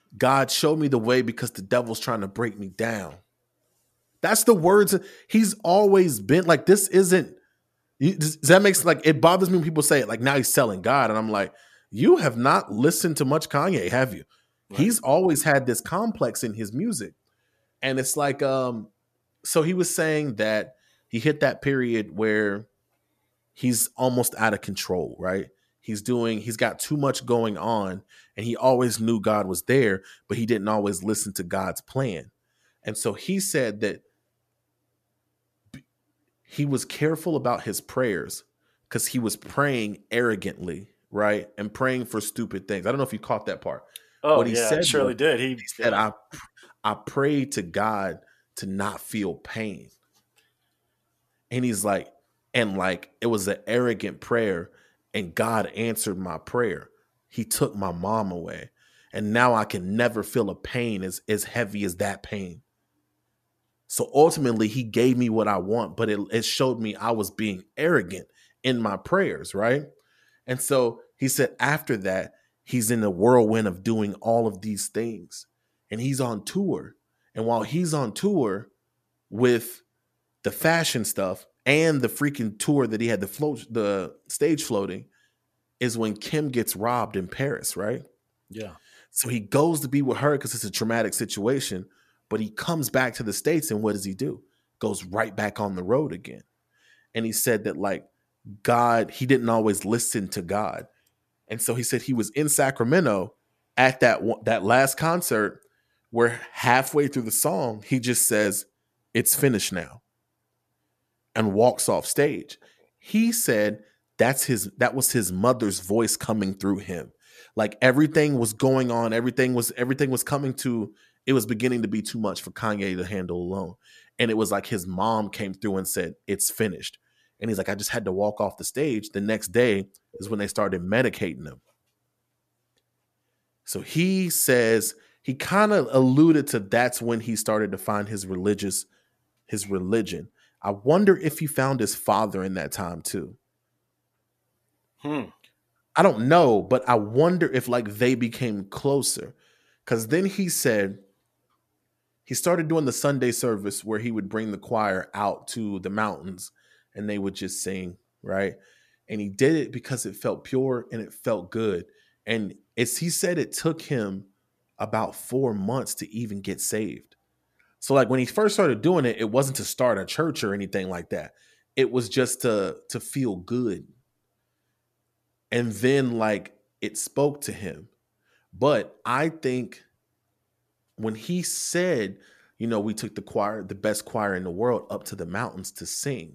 God showed me the way because the devil's trying to break me down. That's the words he's always been like this isn't does that makes like it bothers me when people say it like now he's selling God and I'm like, you have not listened to much Kanye, have you? Right. He's always had this complex in his music and it's like, um, so he was saying that he hit that period where he's almost out of control, right? He's doing. He's got too much going on, and he always knew God was there, but he didn't always listen to God's plan. And so he said that he was careful about his prayers because he was praying arrogantly, right, and praying for stupid things. I don't know if you caught that part. Oh, but he yeah, surely did. did. He said, yeah. "I I prayed to God to not feel pain," and he's like, "And like it was an arrogant prayer." And God answered my prayer. He took my mom away. And now I can never feel a pain as, as heavy as that pain. So ultimately, He gave me what I want, but it, it showed me I was being arrogant in my prayers, right? And so He said, after that, He's in the whirlwind of doing all of these things, and He's on tour. And while He's on tour with the fashion stuff, and the freaking tour that he had the float the stage floating is when kim gets robbed in paris right yeah so he goes to be with her because it's a traumatic situation but he comes back to the states and what does he do goes right back on the road again and he said that like god he didn't always listen to god and so he said he was in sacramento at that that last concert where halfway through the song he just says it's finished now and walks off stage. He said that's his that was his mother's voice coming through him. Like everything was going on, everything was everything was coming to it was beginning to be too much for Kanye to handle alone. And it was like his mom came through and said it's finished. And he's like I just had to walk off the stage. The next day is when they started medicating him. So he says he kind of alluded to that's when he started to find his religious his religion i wonder if he found his father in that time too hmm. i don't know but i wonder if like they became closer because then he said he started doing the sunday service where he would bring the choir out to the mountains and they would just sing right and he did it because it felt pure and it felt good and it's, he said it took him about four months to even get saved so like when he first started doing it, it wasn't to start a church or anything like that. It was just to to feel good. And then like it spoke to him. But I think when he said, you know, we took the choir, the best choir in the world up to the mountains to sing.